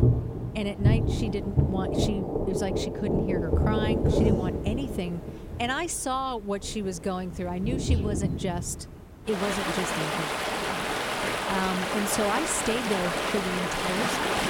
and at night, she didn't want. She it was like she couldn't hear her crying. Ugh. She didn't want anything. And I saw what she was going through. I knew she wasn't just. It wasn't just neglect. Right. Um, and so I stayed there for the entire summer.